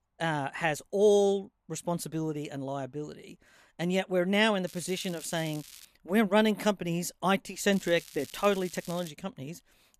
uh, has all responsibility and liability and yet we're now in the position of saying we're running companies it centric they're totally technology companies